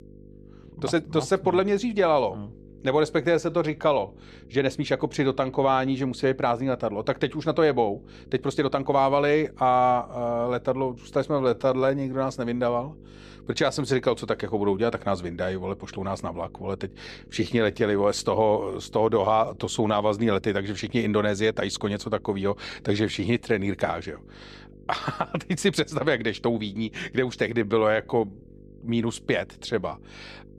To, se, to se podle mě dřív dělalo nebo respektive se to říkalo, že nesmíš jako při dotankování, že musí být prázdný letadlo, tak teď už na to jebou. Teď prostě dotankovávali a letadlo, zůstali jsme v letadle, nikdo nás nevindaval. Protože já jsem si říkal, co tak jako budou dělat, tak nás vyndají, vole, pošlou nás na vlak, vole, teď všichni letěli, vole, z, toho, z toho, doha, to jsou návazní lety, takže všichni Indonésie, Tajsko, něco takového, takže všichni trenýrká, že jo. A teď si představě, jak jdeš tou Vídní, kde už tehdy bylo jako Mínus pět třeba.